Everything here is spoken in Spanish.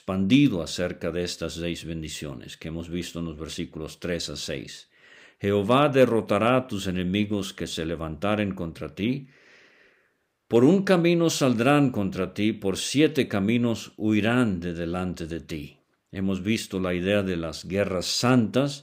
acerca de estas seis bendiciones que hemos visto en los versículos 3 a 6. Jehová derrotará a tus enemigos que se levantaren contra ti. Por un camino saldrán contra ti, por siete caminos huirán de delante de ti. Hemos visto la idea de las guerras santas.